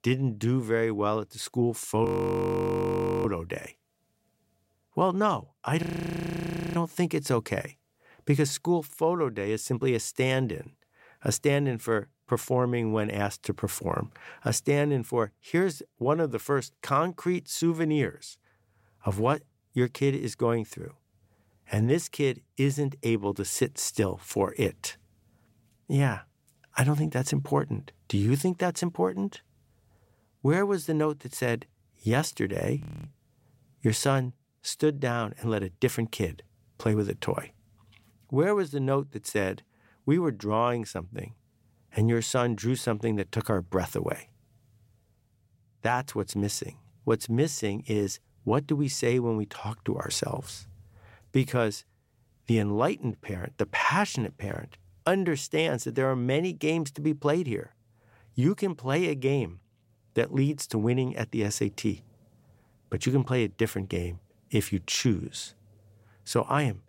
didn't do very well at the school photo day." Well, no, I don't think it's OK, because school photo day is simply a stand-in, a stand-in for performing when asked to perform, a stand-in for, "Here's one of the first concrete souvenirs of what your kid is going through, And this kid isn't able to sit still for it. Yeah. I don't think that's important. Do you think that's important? Where was the note that said, yesterday, your son stood down and let a different kid play with a toy? Where was the note that said, we were drawing something and your son drew something that took our breath away? That's what's missing. What's missing is what do we say when we talk to ourselves? Because the enlightened parent, the passionate parent, Understands that there are many games to be played here. You can play a game that leads to winning at the SAT, but you can play a different game if you choose. So I am